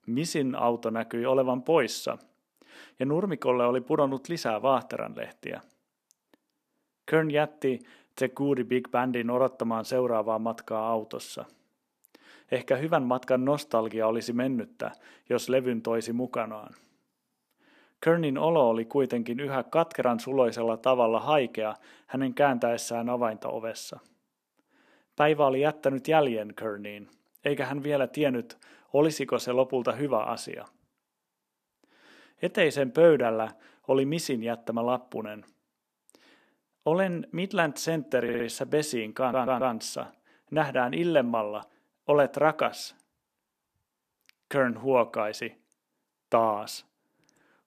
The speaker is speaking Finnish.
Misin auto näkyi olevan poissa, ja nurmikolle oli pudonnut lisää lehtiä. Kern jätti The Good Big Bandin odottamaan seuraavaa matkaa autossa ehkä hyvän matkan nostalgia olisi mennyttä, jos levyn toisi mukanaan. Kernin olo oli kuitenkin yhä katkeran suloisella tavalla haikea hänen kääntäessään avainta ovessa. Päivä oli jättänyt jäljen Körniin, eikä hän vielä tiennyt, olisiko se lopulta hyvä asia. Eteisen pöydällä oli Missin jättämä lappunen. Olen Midland Centerissä Besiin kanssa. Nähdään illemmalla. Olet rakas, Kern huokaisi taas.